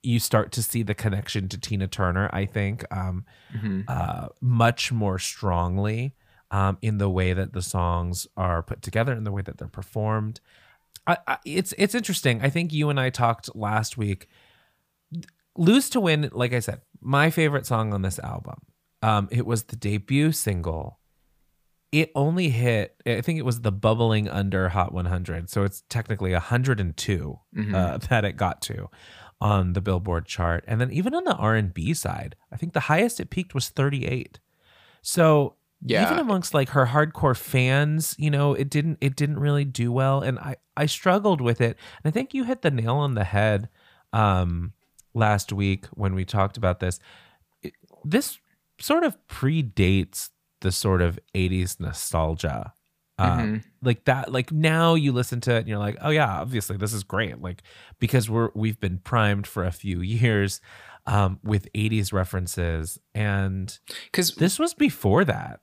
you start to see the connection to Tina Turner. I think um, mm-hmm. uh, much more strongly um, in the way that the songs are put together, in the way that they're performed. I, I, it's it's interesting. I think you and I talked last week. Lose to win. Like I said, my favorite song on this album. Um, it was the debut single it only hit i think it was the bubbling under hot 100 so it's technically 102 mm-hmm. uh, that it got to on the billboard chart and then even on the r&b side i think the highest it peaked was 38 so yeah. even amongst like her hardcore fans you know it didn't it didn't really do well and i i struggled with it and i think you hit the nail on the head um last week when we talked about this it, this sort of predates The sort of 80s nostalgia. Um Mm -hmm. like that, like now you listen to it and you're like, oh yeah, obviously this is great. Like, because we're we've been primed for a few years um with 80s references. And because this was before that.